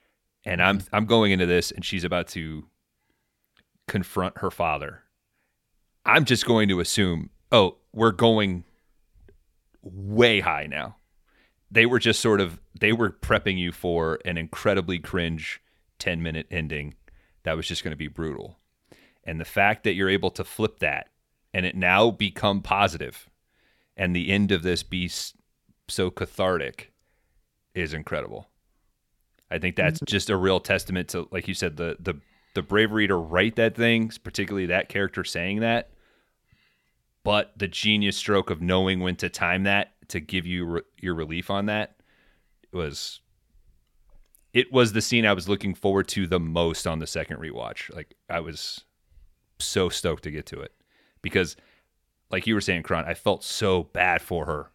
and I'm I'm going into this, and she's about to confront her father. I'm just going to assume. Oh, we're going way high now. They were just sort of they were prepping you for an incredibly cringe ten minute ending that was just going to be brutal, and the fact that you're able to flip that and it now become positive, and the end of this be so cathartic is incredible. I think that's just a real testament to like you said the, the, the bravery to write that thing, particularly that character saying that. But the genius stroke of knowing when to time that to give you re- your relief on that it was it was the scene I was looking forward to the most on the second rewatch. Like I was so stoked to get to it because like you were saying Kron, I felt so bad for her.